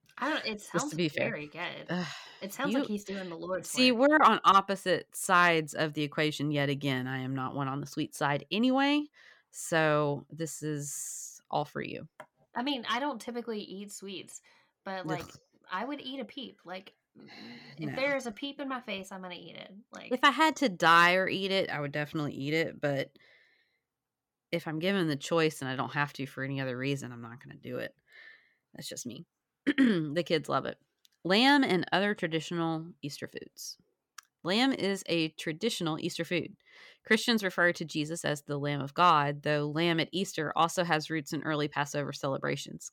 I don't. It sounds to be very fair. good. Ugh. It sounds you, like he's doing the Lord. See, part. we're on opposite sides of the equation yet again. I am not one on the sweet side, anyway. So this is all for you. I mean, I don't typically eat sweets, but like, Ugh. I would eat a peep like. If no. there's a peep in my face, I'm going to eat it. Like, if I had to die or eat it, I would definitely eat it, but if I'm given the choice and I don't have to for any other reason, I'm not going to do it. That's just me. the kids love it. Lamb and other traditional Easter foods. Lamb is a traditional Easter food. Christians refer to Jesus as the Lamb of God. Though lamb at Easter also has roots in early Passover celebrations.